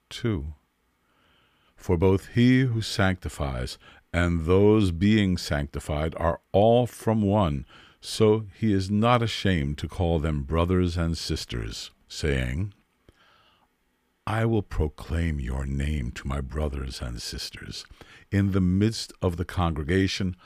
2. For both he who sanctifies and those being sanctified are all from one, so he is not ashamed to call them brothers and sisters, saying, I will proclaim your name to my brothers and sisters. In the midst of the congregation,